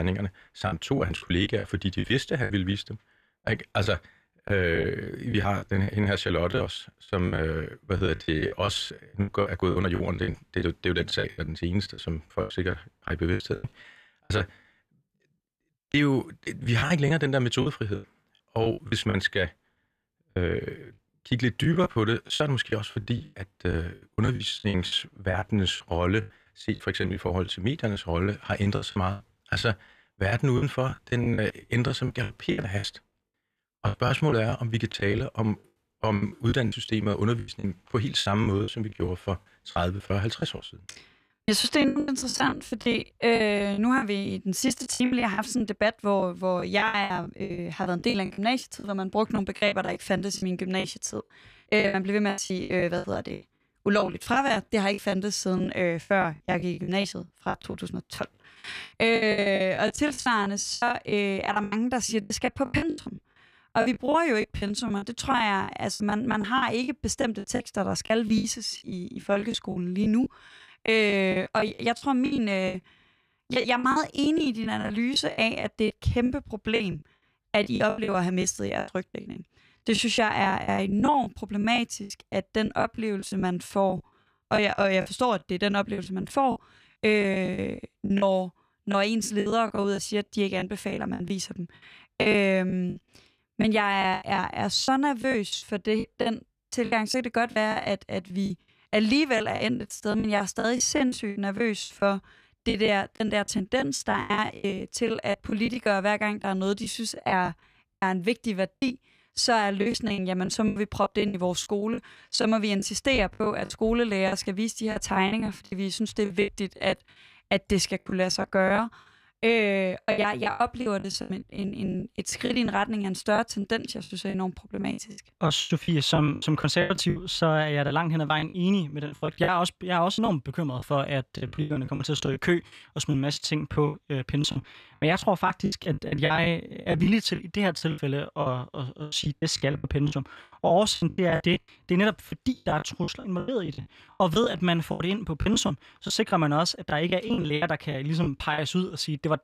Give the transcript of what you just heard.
samt to af hans kollegaer, fordi de vidste, at han ville vise dem. Ik? Altså, øh, vi har den her, her Charlotte også, som øh, hvad hedder det, også nu er gået under jorden. Det, det, det, er, jo, det er jo den sag, der er den seneste, som folk sikkert har i bevidsthed. Ikke? Altså, det er jo, det, vi har ikke længere den der metodefrihed. Og hvis man skal... Øh, Kig lidt dybere på det, så er det måske også fordi, at undervisningsverdenens rolle, set for eksempel i forhold til mediernes rolle, har ændret sig meget. Altså verden udenfor, den ændrer sig med galopperende hast. Og spørgsmålet er, om vi kan tale om, om uddannelsesystemer og undervisning på helt samme måde, som vi gjorde for 30, 40, 50 år siden. Jeg synes, det er enormt interessant, fordi øh, nu har vi i den sidste time lige haft sådan en debat, hvor, hvor jeg er, øh, har været en del af en gymnasietid, hvor man brugte nogle begreber, der ikke fandtes i min gymnasietid. Øh, man blev ved med at sige, øh, hvad hedder det? Ulovligt fravær, det har ikke fandtes siden øh, før jeg gik i gymnasiet fra 2012. Øh, og tilsvarende, så øh, er der mange, der siger, at det skal på pensum. Og vi bruger jo ikke pensum, og det tror jeg, altså man, man har ikke bestemte tekster, der skal vises i, i folkeskolen lige nu. Øh, og jeg, jeg tror, min, øh, jeg, jeg er meget enig i din analyse af, at det er et kæmpe problem, at I oplever at have mistet jeres rygdækning. Det synes jeg er, er enormt problematisk, at den oplevelse, man får. Og jeg, og jeg forstår, at det er den oplevelse, man får, øh, når, når ens ledere går ud og siger, at de ikke anbefaler, at man viser dem. Øh, men jeg er, er, er så nervøs for det, den tilgang, så kan det godt være, at, at vi alligevel er endt et sted, men jeg er stadig sindssygt nervøs for det der, den der tendens, der er øh, til, at politikere hver gang der er noget, de synes er, er en vigtig værdi, så er løsningen, jamen så må vi proppe det ind i vores skole, så må vi insistere på, at skolelærer skal vise de her tegninger, fordi vi synes det er vigtigt, at, at det skal kunne lade sig gøre. Øh, og jeg, jeg oplever det som en, en, et skridt i en retning af en større tendens, jeg synes er enormt problematisk. Og Sofie, som, som konservativ, så er jeg da langt hen ad vejen enig med den frygt. Jeg er også, jeg er også enormt bekymret for, at politikerne kommer til at stå i kø og smide en masse ting på øh, pensum. Men jeg tror faktisk, at, at jeg er villig til i det her tilfælde at, at, at sige, at det skal på pensum. Og årsagen til, at det, det er netop fordi, der er trusler involveret i det. Og ved, at man får det ind på pensum, så sikrer man også, at der ikke er én lærer, der kan ligesom peges ud og sige det var